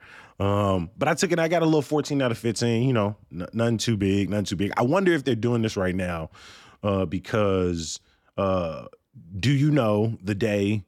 um, but I took it. I got a little 14 out of 15. You know, n- nothing too big, none too big. I wonder if they're doing this right now, uh, because uh, do you know the day